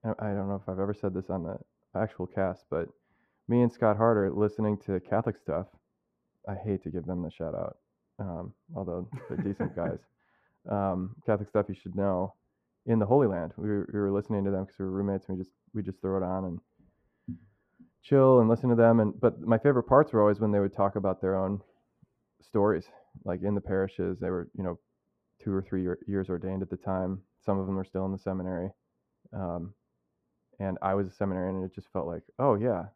and I don't know if I've ever said this on the actual cast, but me and Scott Harder listening to Catholic stuff, I hate to give them the shout out, um, although they're decent guys. Um, Catholic stuff, you should know in the holy land we were, we were listening to them because we were roommates and we just we just throw it on and chill and listen to them and but my favorite parts were always when they would talk about their own stories like in the parishes they were you know two or three year, years ordained at the time some of them were still in the seminary um, and i was a seminarian and it just felt like oh yeah